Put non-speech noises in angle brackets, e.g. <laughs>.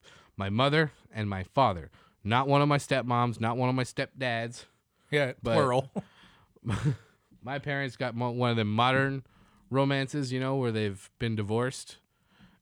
my mother and my father, not one of my stepmoms, not one of my stepdads yeah plural. <laughs> my, my parents got one of the modern romances you know where they've been divorced.